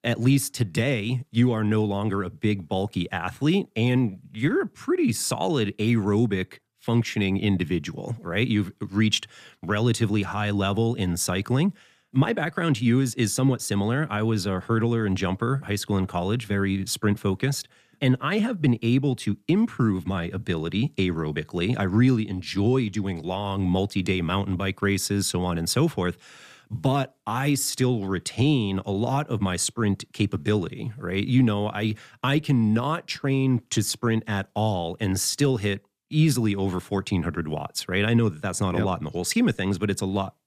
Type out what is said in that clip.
At least today you are no longer a big bulky athlete and you're a pretty solid aerobic functioning individual, right? You've reached relatively high level in cycling. My background to you is is somewhat similar. I was a hurdler and jumper, high school and college, very sprint focused and i have been able to improve my ability aerobically i really enjoy doing long multi-day mountain bike races so on and so forth but i still retain a lot of my sprint capability right you know i i cannot train to sprint at all and still hit easily over 1400 watts right i know that that's not yep. a lot in the whole scheme of things but it's a lot